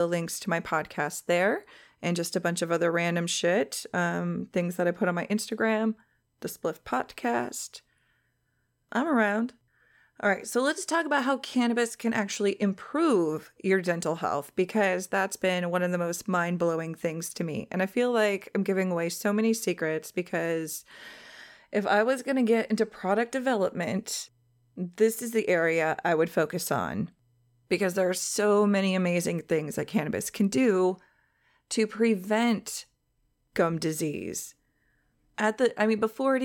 links to my podcast there. And just a bunch of other random shit, um, things that I put on my Instagram, the Spliff Podcast. I'm around. All right, so let's talk about how cannabis can actually improve your dental health because that's been one of the most mind blowing things to me. And I feel like I'm giving away so many secrets because if I was gonna get into product development, this is the area I would focus on because there are so many amazing things that cannabis can do to prevent gum disease at the i mean before it